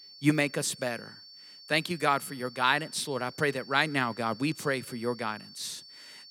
You make us better. Thank you, God, for your guidance. Lord, I pray that right now, God, we pray for your guidance.